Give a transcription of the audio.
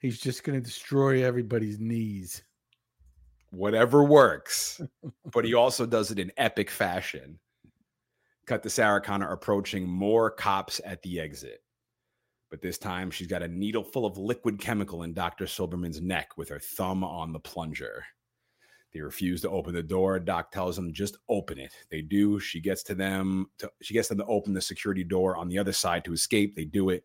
he's just going to destroy everybody's knees whatever works but he also does it in epic fashion cut to sarah connor approaching more cops at the exit but this time she's got a needle full of liquid chemical in dr silberman's neck with her thumb on the plunger they refuse to open the door. Doc tells them, "Just open it." They do. She gets to them. To, she gets them to open the security door on the other side to escape. They do it,